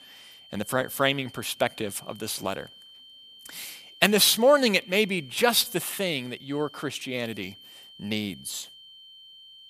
and the framing perspective of this letter. And this morning, it may be just the thing that your Christianity needs.